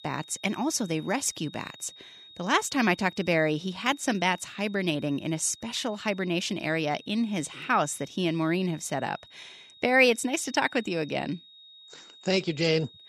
bats and also they rescue bats. The last time I talked to Barry, he had some bats hibernating in a special hibernation area in his house that he and Maureen have set up. Barry, it's nice to talk with you again. Thank you, Jane.